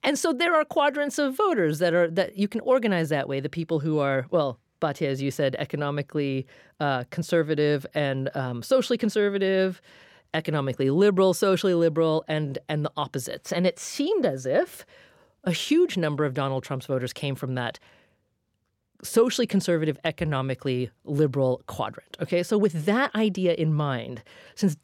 and so there are quadrants of voters that are that you can organize that way the people who are well but, as you said economically uh, conservative and um, socially conservative economically liberal socially liberal and and the opposites and it seemed as if a huge number of donald trump's voters came from that Socially conservative, economically liberal quadrant. Okay, so with that idea in mind, since